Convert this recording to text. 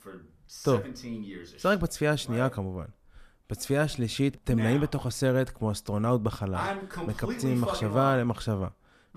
טוב, זה רק בצפייה השנייה כמובן. בצפייה השלישית אתם נעים בתוך הסרט כמו אסטרונאוט בחלל. מקבצים ממחשבה למחשבה.